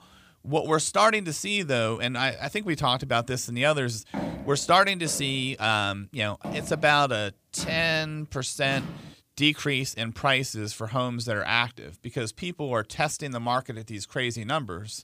what we're starting to see, though, and I, I think we talked about this in the others, we're starting to see, um, you know, it's about a 10% decrease in prices for homes that are active because people are testing the market at these crazy numbers